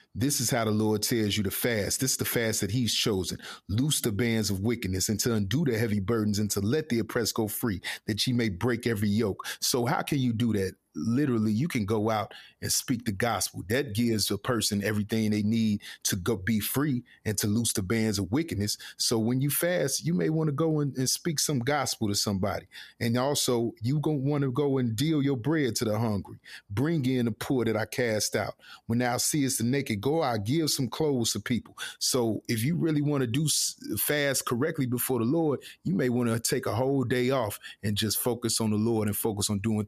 this is how the lord tells you to fast this is the fast that he's chosen loose the bands of wickedness and to undo the heavy burdens and to let the oppressed go free that ye may break every yoke so how can you do that literally you can go out and speak the gospel. That gives a person everything they need to go be free and to loose the bands of wickedness. So when you fast, you may want to go and speak some gospel to somebody, and also you gonna want to go and deal your bread to the hungry, bring in the poor that I cast out. When thou seest the naked go out give some clothes to people, so if you really want to do fast correctly before the Lord, you may want to take a whole day off and just focus on the Lord and focus on doing